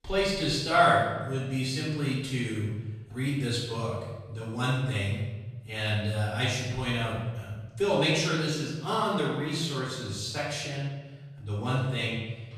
place to start would be simply to read this book, The One Thing. And uh, I should point out, uh, Phil, make sure this is on the resources section the one thing